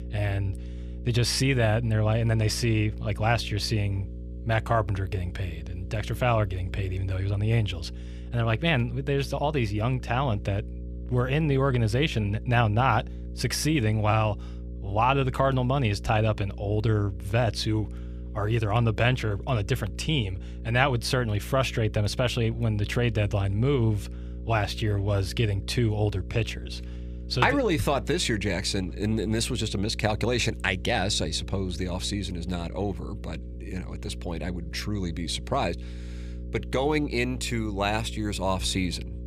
and they just see that and they're like, and then they see like last year seeing Matt Carpenter getting paid and Dexter Fowler getting paid even though he was on the Angels, and they're like, man, there's all these young talent that were in the organization now not succeeding while a lot of the cardinal money is tied up in older vets who are either on the bench or on a different team and that would certainly frustrate them especially when the trade deadline move last year was getting two older pitchers so th- i really thought this year jackson and, and this was just a miscalculation i guess i suppose the off season is not over but you know at this point i would truly be surprised but going into last year's off season